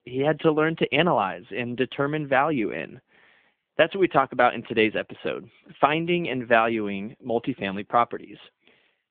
he had to learn to analyze and determine value in. That's what we talk about in today's episode finding and valuing multifamily properties.